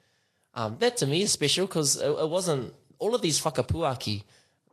that to me is special because it, it wasn't all of these Fakapuaki,